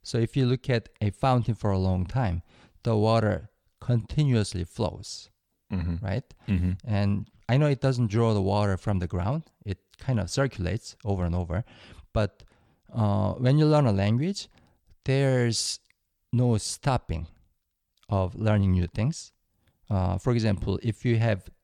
So, if you look at a fountain for a long time, the water continuously flows, mm-hmm. right? Mm-hmm. And I know it doesn't draw the water from the ground, it kind of circulates over and over. But uh, when you learn a language, there's no stopping of learning new things. Uh, for example, if you have